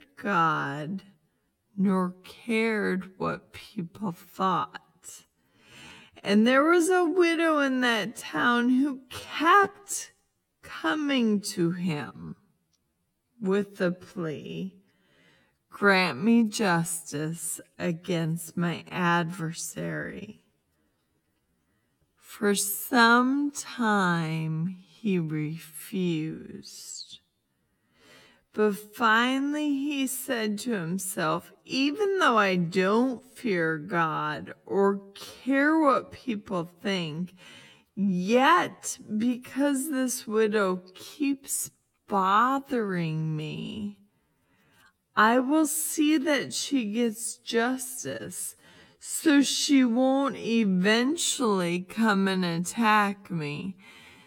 God nor cared what people thought. And there was a widow in that town who kept coming to him with a plea, "Grant me justice against my adversary." For some time he refused. But finally he said to himself, "Even though I don't fear God or care what people think, yet because this widow keeps bothering me, I will see that she gets justice so she won't eventually come and attack me.